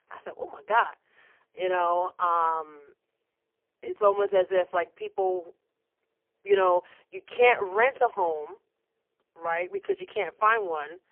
I said oh my god you know um it's almost as if, like people, you know, you can't rent a home, right? Because you can't find one,